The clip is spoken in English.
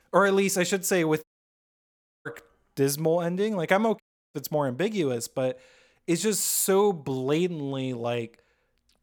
or at least I should say with dark dismal ending. Like I'm okay it's more ambiguous, but it's just so blatantly like,